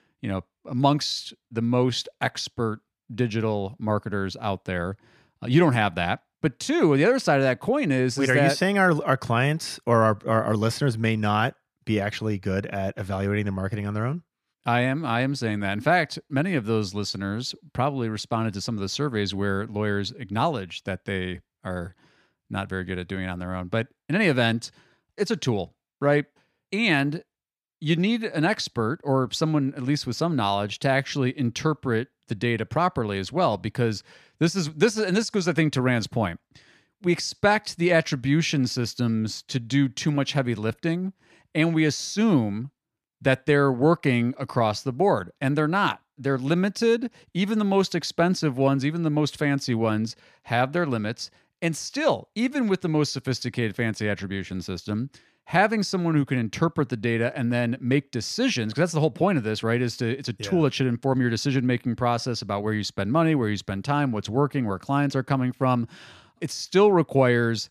you know amongst the most expert digital marketers out there uh, you don't have that but two the other side of that coin is wait, is are that- you saying our our clients or our, our our listeners may not be actually good at evaluating the marketing on their own I am I am saying that. In fact, many of those listeners probably responded to some of the surveys where lawyers acknowledge that they are not very good at doing it on their own. But in any event, it's a tool, right? And you need an expert or someone at least with some knowledge to actually interpret the data properly as well. Because this is this is and this goes, I think, to Rand's point. We expect the attribution systems to do too much heavy lifting, and we assume. That they're working across the board. And they're not. They're limited. Even the most expensive ones, even the most fancy ones, have their limits. And still, even with the most sophisticated fancy attribution system, having someone who can interpret the data and then make decisions, because that's the whole point of this, right? Is to it's a yeah. tool that should inform your decision-making process about where you spend money, where you spend time, what's working, where clients are coming from. It still requires,